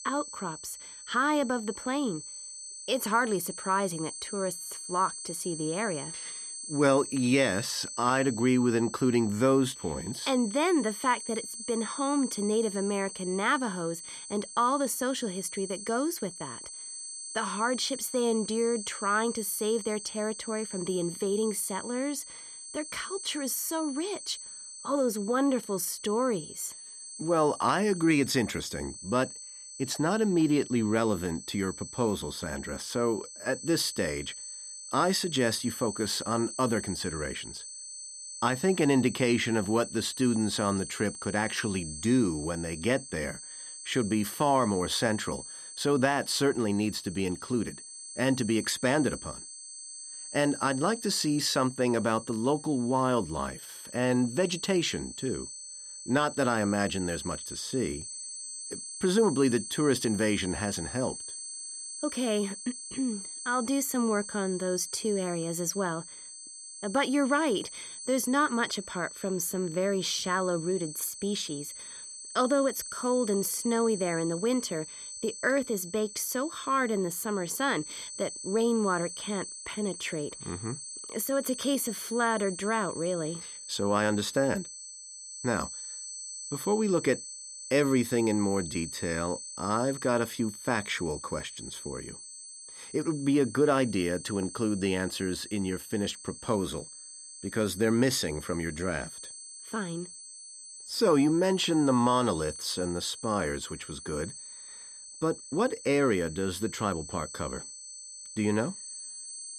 outcrops high above the plain. It's hardly surprising that tourists flock to see the area. Well, yes, I'd agree with including those points. And then the fact that it's been home to Native American Navajos and all the social history that goes with that. The hardships they endured trying to save their territory from the invading settlers. Their culture is so rich. All those wonderful stories. Well, I agree it's interesting, but it's not immediately relevant to your proposal, Sandra. So at this stage, I suggest you focus on other considerations. I think an indication of what the students on the trip could actually do when they get there should be far more central, so that certainly needs to be included and to be expanded upon. And I'd like to see something about the local wildlife and vegetation, too. Not that I imagine there's much to see. Presumably, the tourist invasion hasn't helped. Okay, I'll do some work on those two areas as well. But you're right, there's not much apart from some very shallow rooted species. Although it's cold and snowy there in the winter, the earth is baked so hard in the summer sun that rainwater can't penetrate. Mm-hmm. So it's a case of flood or drought, really. So I understand. Now, before we look at Everything in more detail, I've got a few factual questions for you. It would be a good idea to include the answers in your finished proposal, because they're missing from your draft. Fine. So, you mentioned the monoliths and the spires, which was good. But what area does the tribal park cover? Do you know?